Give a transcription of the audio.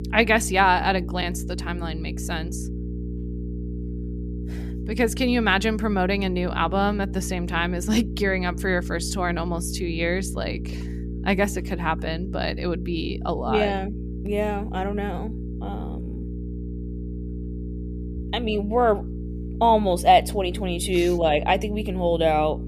I guess, yeah, at a glance, the timeline makes sense because can you imagine promoting a new album at the same time as like gearing up for your first tour in almost 2 years like i guess it could happen but it would be a lot yeah yeah i don't know um i mean we're almost at 2022 like i think we can hold out